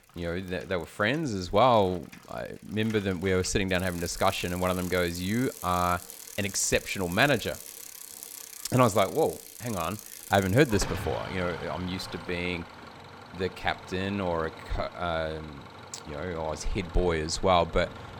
you know they, they were friends as well. I remember that we were sitting down having a discussion, and one of them goes, "You are." an exceptional manager and i was like whoa hang on i haven't heard this before you know i'm used to being the captain or a um, you know i was head boy as well but